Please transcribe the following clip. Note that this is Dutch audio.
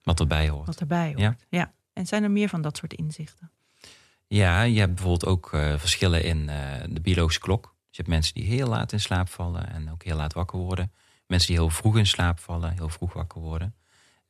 wat erbij hoort. Wat erbij hoort. Ja. Ja. En zijn er meer van dat soort inzichten? Ja, je hebt bijvoorbeeld ook uh, verschillen in uh, de biologische klok. Dus je hebt mensen die heel laat in slaap vallen en ook heel laat wakker worden. Mensen die heel vroeg in slaap vallen, heel vroeg wakker worden.